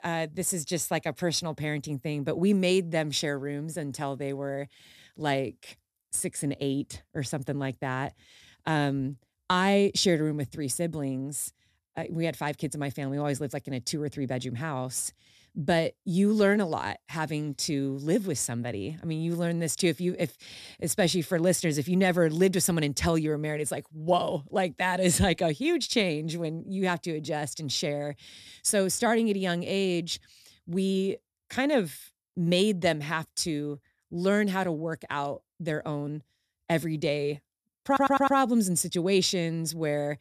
this is just like a personal parenting thing, but we made them share rooms until they were like six and eight or something like that um, i shared a room with three siblings uh, we had five kids in my family we always lived like in a two or three bedroom house but you learn a lot having to live with somebody i mean you learn this too if you if especially for listeners if you never lived with someone until you were married it's like whoa like that is like a huge change when you have to adjust and share so starting at a young age we kind of made them have to learn how to work out their own everyday problems and situations where